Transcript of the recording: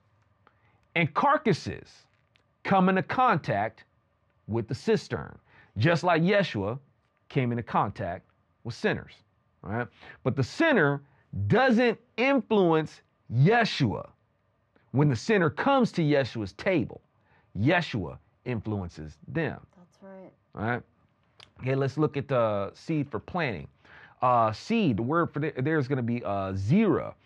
and carcasses come into contact with the cistern, just like Yeshua came into contact. With sinners, all right? But the sinner doesn't influence Yeshua. When the sinner comes to Yeshua's table, Yeshua influences them. That's right. All right. Okay, let's look at the uh, seed for planting. Uh, seed, the word for the, there is gonna be uh, zira, uh